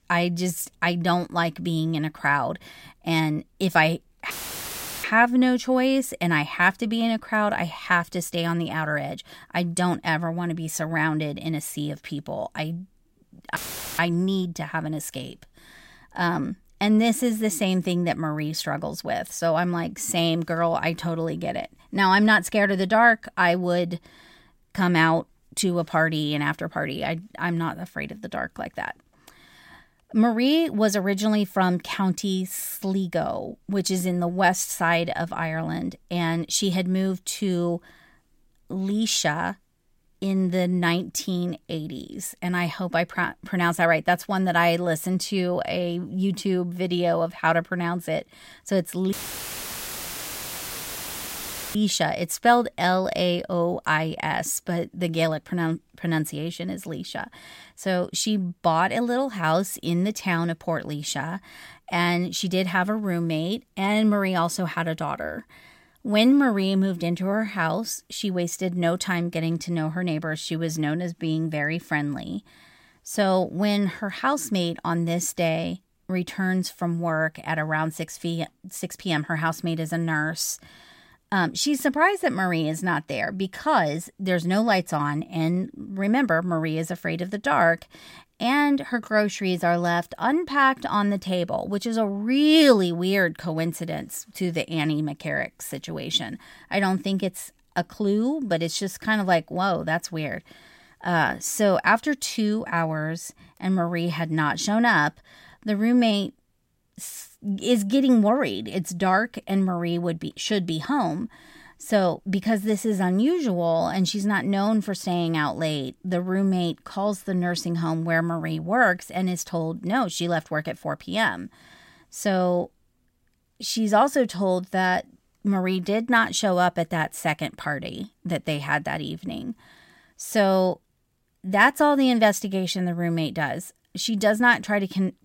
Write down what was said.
i just i don't like being in a crowd and if i have no choice and i have to be in a crowd i have to stay on the outer edge i don't ever want to be surrounded in a sea of people i I need to have an escape. Um, and this is the same thing that Marie struggles with. So I'm like, same girl. I totally get it. Now, I'm not scared of the dark. I would come out to a party and after party. I, I'm not afraid of the dark like that. Marie was originally from County Sligo, which is in the west side of Ireland. And she had moved to Leisha. In the 1980s. And I hope I pr- pronounced that right. That's one that I listened to a YouTube video of how to pronounce it. So it's Leisha. It's spelled L A O I S, but the Gaelic pronoun- pronunciation is Leisha. So she bought a little house in the town of Port Leisha, and she did have a roommate, and Marie also had a daughter. When Marie moved into her house, she wasted no time getting to know her neighbors. She was known as being very friendly. So, when her housemate on this day returns from work at around 6 p. M., six p.m., her housemate is a nurse, um, she's surprised that Marie is not there because there's no lights on. And remember, Marie is afraid of the dark, and her groceries are left unpacked on the table, which is a really weird coincidence to the Annie McCarrick situation. I don't think it's a clue, but it's just kind of like, whoa, that's weird. Uh, so after two hours and Marie had not shown up the roommate is getting worried it's dark and Marie would be should be home so because this is unusual and she's not known for staying out late the roommate calls the nursing home where Marie works and is told no she left work at 4 pm so she's also told that Marie did not show up at that second party that they had that evening so, that's all the investigation the roommate does. She does not try to con-